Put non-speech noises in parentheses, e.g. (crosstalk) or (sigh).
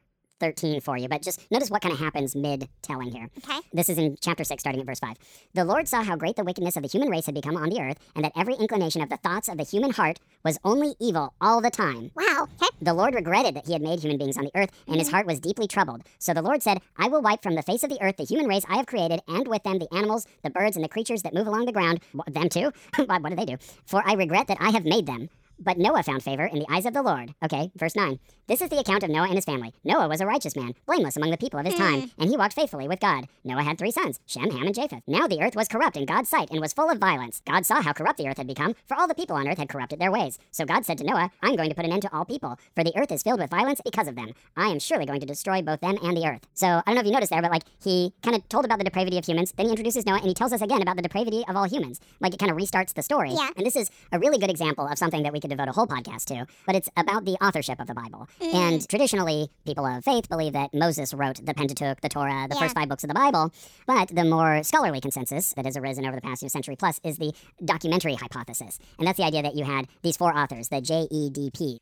13 for you. But just notice what kind of happens mid. Telling here, okay. This is in chapter six, starting at verse five. The Lord saw how great the wickedness of the human race had become on the earth, and that every inclination of the thoughts of the human heart was only evil all the time. Wow, okay. The Lord regretted that He had made human beings on the earth, and mm-hmm. His heart was deeply troubled. So the Lord said, I will wipe from the face of the earth the human race I have created, and with them the animals. The birds and the creatures that move along the ground, them too? (laughs) what do they do? For I regret that I have made them. But Noah found favor in the eyes of the Lord. Okay, verse 9. This is the account of Noah and his family. Noah was a righteous man, blameless among the people of his hmm. time, and he walked faithfully with God. Noah had three sons, Shem, Ham, and Japheth. Now the earth was corrupt in God's sight and was full of violence. God saw how corrupt the earth had become, for all the people on earth had corrupted their ways. So God said to Noah, I am going to put an end to all people, for the earth is filled with violence because of them. I am surely going to destroy both them and the earth. So, I don't know if you noticed there, but like he kind of told about the depravity of humans. Then he introduces Noah and he tells us again about the depravity of all humans. Like it kind of restarts the story. Yeah. And this is a really good example of something that we could devote a whole podcast to, but it's about the authorship of the Bible. Mm. And traditionally, people of faith believe that Moses wrote the Pentateuch, the Torah, the yeah. first five books of the Bible. But the more scholarly consensus that has arisen over the past you know, century plus is the documentary hypothesis. And that's the idea that you had these four authors the J E D P,